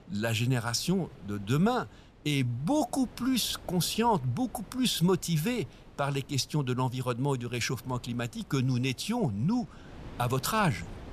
la génération de demain, est beaucoup plus consciente, beaucoup plus motivée par les questions de l'environnement et du réchauffement climatique que nous n'étions, nous, à votre âge.